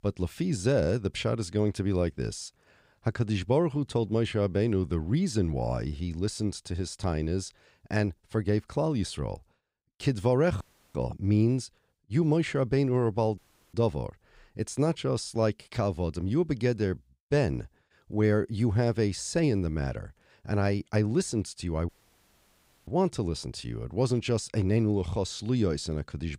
But lafi the pshat is going to be like this: HaKadish Hu told Moshe Abenu the reason why he listened to his tainas and forgave Klal Yisrael. Kidvarecho means you, Moshe Abenu, are baldovor. It's not just like Kalvodim, you're a begeder Ben, where you have a say in the matter. And I, I listened to you, I want to listen to you. It wasn't just a Nenuluchos and a Kaddish